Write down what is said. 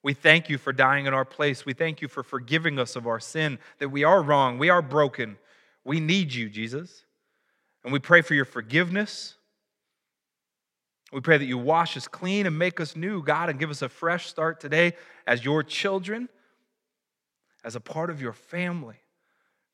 We thank you for dying in our place. We thank you for forgiving us of our sin, that we are wrong. We are broken. We need you, Jesus. And we pray for your forgiveness. We pray that you wash us clean and make us new, God, and give us a fresh start today as your children, as a part of your family.